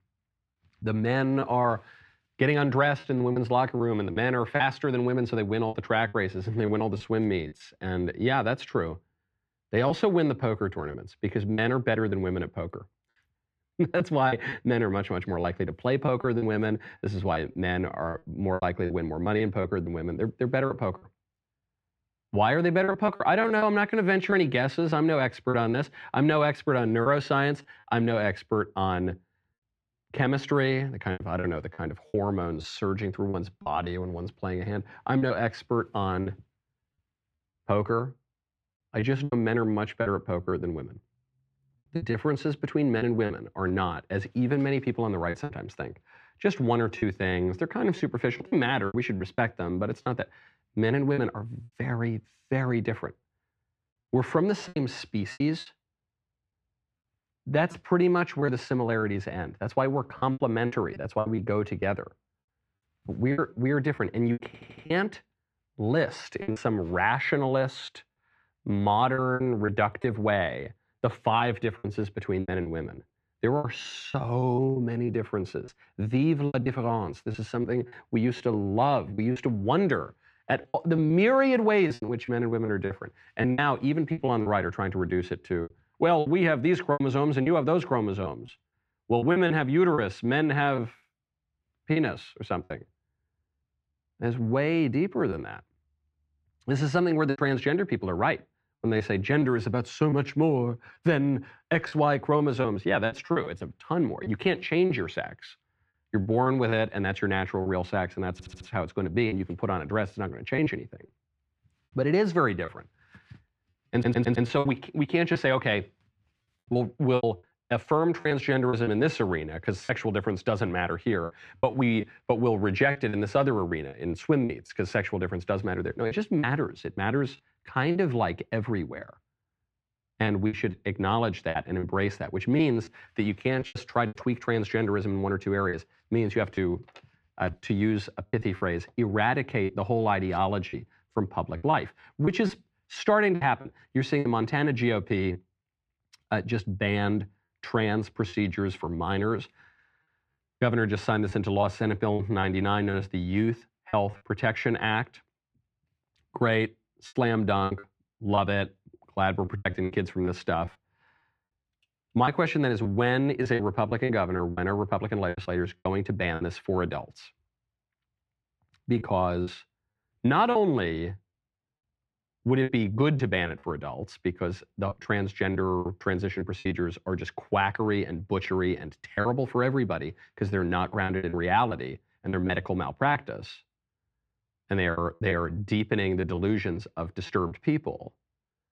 the men are Getting undressed in the women's locker room, and the men are faster than women, so they win all the track races and they win all the swim meets. And yeah, that's true. They also win the poker tournaments because men are better than women at poker. That's why men are much, much more likely to play poker than women. This is why men are more likely to win more money in poker than women. They're, they're better at poker. Why are they better at poker? I don't know. I'm not going to venture any guesses. I'm no expert on this. I'm no expert on neuroscience. I'm no expert on chemistry the kind of i don't know the kind of hormones surging through one's body when one's playing a hand i'm no expert on poker i just know men are much better at poker than women the differences between men and women are not as even many people on the right sometimes think just one or two things they're kind of superficial they matter we should respect them but it's not that men and women are very very different we're from the same species that's pretty much where the similarities end. That's why we're complementary. That's why we go together. But we're, we're different. And you can't list in some rationalist, modern, reductive way the five differences between men and women. There are so many differences. Vive la différence. This is something we used to love. We used to wonder at all, the myriad ways in which men and women are different. And now even people on the right are trying to reduce it to well, we have these chromosomes and you have those chromosomes. well, women have uterus, men have penis or something. that's way deeper than that. this is something where the transgender people are right when they say gender is about so much more than x, y chromosomes. yeah, that's true. it's a ton more. you can't change your sex. you're born with it and that's your natural, real sex and that's how it's going to be and you can put on a dress. it's not going to change anything. but it is very different. and so we, we can't just say, okay, We'll, we'll affirm transgenderism in this arena because sexual difference doesn't matter here, but, we, but we'll reject it in this other arena, in swim meets because sexual difference does matter there. No, it just matters. It matters kind of like everywhere. And we should acknowledge that and embrace that, which means that you can't just try to tweak transgenderism in one or two areas. It means you have to, uh, to use a pithy phrase, eradicate the whole ideology from public life, which is starting to happen. You're seeing the Montana GOP. Uh, just banned trans procedures for minors. Governor just signed this into law, Senate Bill 99, known as the Youth Health Protection Act. Great, slam dunk, love it, glad we're protecting the kids from this stuff. My question then is when is a Republican governor, when are Republican legislators going to ban this for adults? Because not only would it be good to ban it for adults because the transgender transition procedures are just quackery and butchery and terrible for everybody because they're not grounded in reality and they're medical malpractice and they are, they are deepening the delusions of disturbed people?